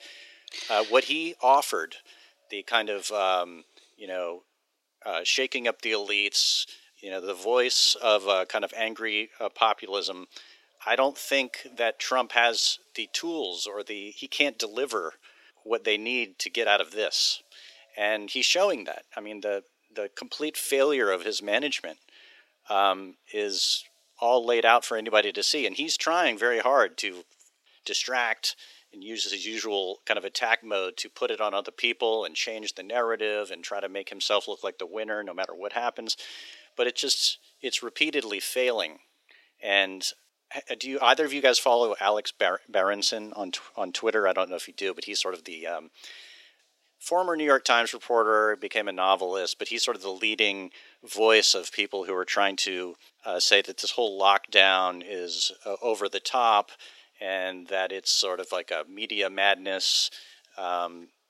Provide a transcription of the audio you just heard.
what he offered, the kind of, um, you know, uh, shaking up the elites, you know, the voice of a uh, kind of angry uh, populism. I don't think that Trump has the tools or the he can't deliver what they need to get out of this, and he's showing that. I mean, the the complete failure of his management um, is. All laid out for anybody to see, and he's trying very hard to distract and use his usual kind of attack mode to put it on other people and change the narrative and try to make himself look like the winner, no matter what happens. But it just, it's just—it's repeatedly failing. And do you either of you guys follow Alex Ber, Berenson on on Twitter? I don't know if you do, but he's sort of the. Um, Former New York Times reporter became a novelist, but he's sort of the leading voice of people who are trying to uh, say that this whole lockdown is uh, over the top and that it's sort of like a media madness um,